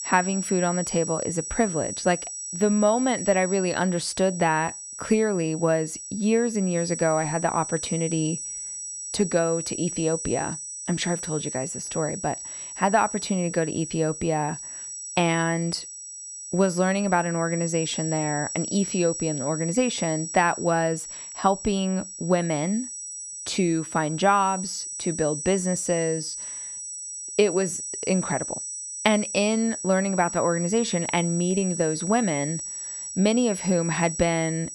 Having food on the table is a privilege. Like the moment that I really understood that clearly was years and years ago i had the opportunity to go to ethiopia i'm sure i've told you guys this story but had the opportunity to go to ethiopia and was learning about an organization there an ethiopian organization that was helping women to find jobs to build businesses it was incredible and in learning about the organization and meeting those women many of whom had been